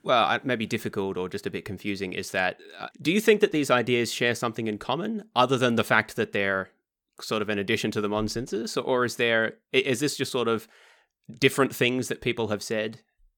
well, maybe difficult or just a bit confusing is that uh, do you think that these ideas share something in common other than the fact that they're sort of an addition to the mon synthesis? Or is, there, is this just sort of. Different things that people have said